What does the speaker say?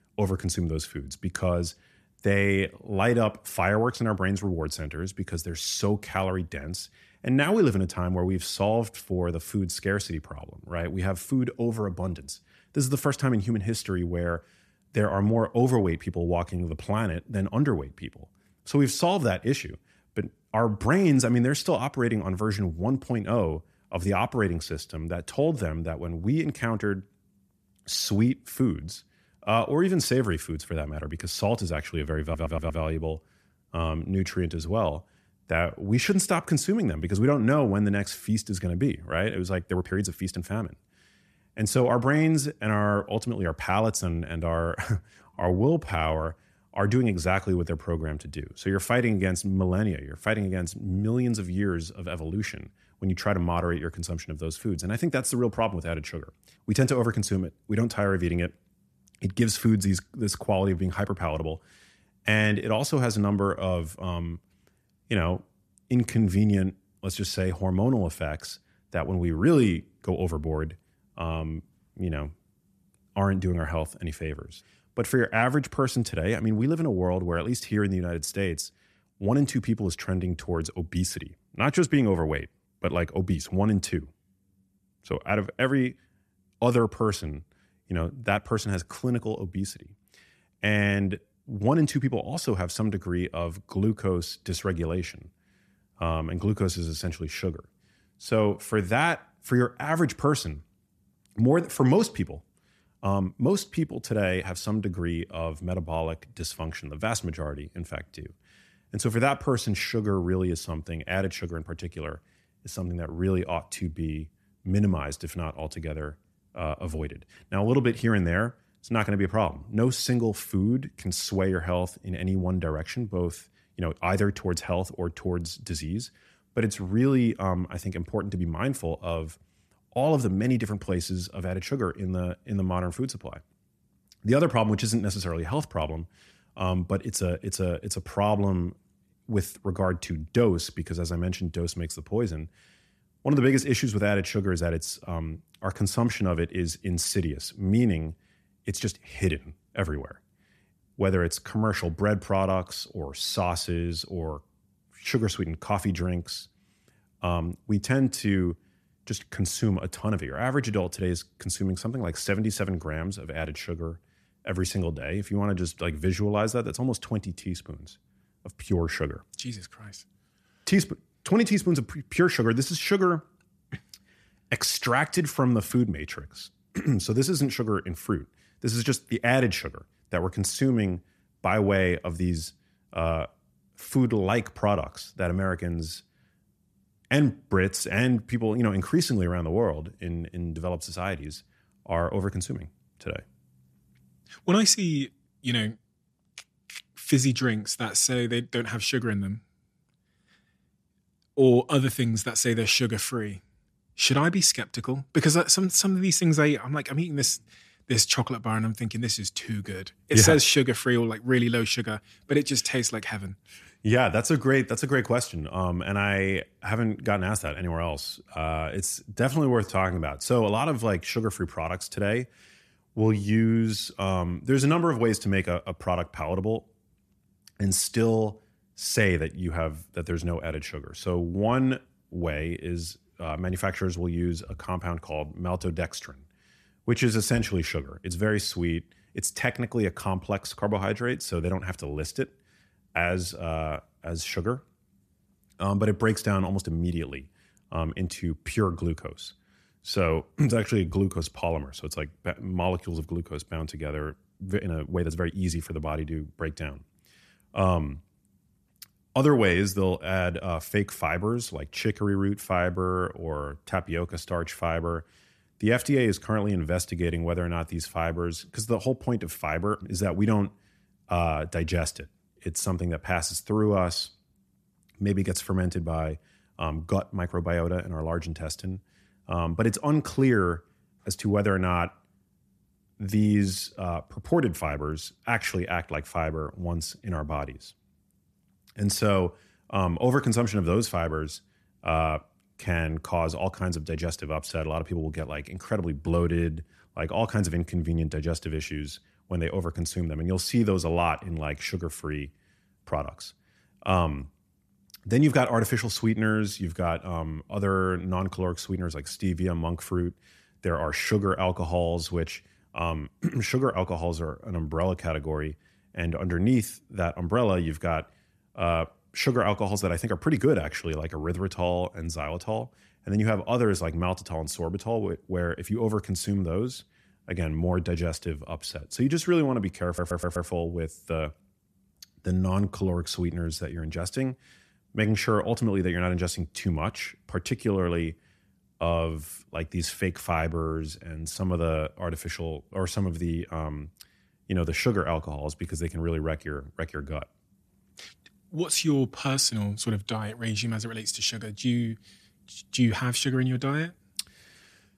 overconsume those foods because they light up fireworks in our brain's reward centers because they're so calorie dense. And now we live in a time where we've solved for the food scarcity problem, right? We have food overabundance. This is the first time in human history where there are more overweight people walking the planet than underweight people. So we've solved that issue. But our brains, I mean, they're still operating on version 1.0 of the operating system that told them that when we encountered sweet foods, uh, or even savory foods for that matter, because salt is actually a very valuable um, nutrient as well that we shouldn't stop consuming them because we don't know when the next feast is going to be right it was like there were periods of feast and famine and so our brains and our ultimately our palates and, and our, our willpower are doing exactly what they're programmed to do so you're fighting against millennia you're fighting against millions of years of evolution when you try to moderate your consumption of those foods and i think that's the real problem with added sugar we tend to overconsume it we don't tire of eating it it gives foods these, this quality of being hyper palatable and it also has a number of um, you know inconvenient let's just say hormonal effects that when we really go overboard um, you know aren't doing our health any favors but for your average person today i mean we live in a world where at least here in the united states one in two people is trending towards obesity not just being overweight but like obese one in two so out of every other person you know that person has clinical obesity and one in two people also have some degree of glucose dysregulation um, and glucose is essentially sugar so for that for your average person more than, for most people um, most people today have some degree of metabolic dysfunction the vast majority in fact do and so for that person sugar really is something added sugar in particular is something that really ought to be minimized if not altogether uh, avoided now a little bit here and there it's not going to be a problem. No single food can sway your health in any one direction, both you know, either towards health or towards disease. But it's really, um, I think, important to be mindful of all of the many different places of added sugar in the in the modern food supply. The other problem, which isn't necessarily a health problem, um, but it's a it's a it's a problem with regard to dose, because as I mentioned, dose makes the poison. One of the biggest issues with added sugar is that it's um, our consumption of it is insidious, meaning it's just hidden everywhere whether it's commercial bread products or sauces or sugar sweetened coffee drinks um, we tend to just consume a ton of it Our average adult today is consuming something like 77 grams of added sugar every single day if you want to just like visualize that that's almost 20 teaspoons of pure sugar jesus christ Teaspo- 20 teaspoons of p- pure sugar this is sugar extracted from the food matrix so this isn't sugar in fruit this is just the added sugar that we're consuming by way of these uh, food-like products that Americans and Brits and people, you know, increasingly around the world in, in developed societies are over-consuming today. When I see, you know, fizzy drinks that say they don't have sugar in them or other things that say they're sugar-free, should I be skeptical? Because some, some of these things I, I'm like, I'm eating this – this chocolate bar and i'm thinking this is too good it yeah. says sugar free or like really low sugar but it just tastes like heaven yeah that's a great that's a great question um, and i haven't gotten asked that anywhere else uh, it's definitely worth talking about so a lot of like sugar free products today will use um, there's a number of ways to make a, a product palatable and still say that you have that there's no added sugar so one way is uh, manufacturers will use a compound called maltodextrin which is essentially sugar. It's very sweet. It's technically a complex carbohydrate, so they don't have to list it as, uh, as sugar. Um, but it breaks down almost immediately um, into pure glucose. So it's actually a glucose polymer. So it's like molecules of glucose bound together in a way that's very easy for the body to break down. Um, other ways, they'll add uh, fake fibers like chicory root fiber or tapioca starch fiber. The FDA is currently investigating whether or not these fibers, because the whole point of fiber is that we don't uh, digest it. It's something that passes through us, maybe gets fermented by um, gut microbiota in our large intestine. Um, but it's unclear as to whether or not these uh, purported fibers actually act like fiber once in our bodies. And so um, overconsumption of those fibers. Uh, can cause all kinds of digestive upset. A lot of people will get like incredibly bloated, like all kinds of inconvenient digestive issues when they overconsume them. And you'll see those a lot in like sugar free products. Um, then you've got artificial sweeteners. You've got um, other non caloric sweeteners like stevia, monk fruit. There are sugar alcohols, which um, sugar alcohols are an umbrella category. And underneath that umbrella, you've got uh, Sugar alcohols that I think are pretty good, actually, like erythritol and xylitol, and then you have others like maltitol and sorbitol, where if you overconsume those, again, more digestive upset. So you just really want to be careful with the, the non-caloric sweeteners that you're ingesting, making sure ultimately that you're not ingesting too much, particularly of like these fake fibers and some of the artificial or some of the, um, you know, the sugar alcohols, because they can really wreck your wreck your gut. What's your personal sort of diet regime as it relates to sugar? Do you do you have sugar in your diet?